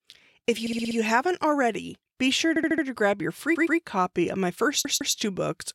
if you haven't already be sure to grab your free copy of my first two books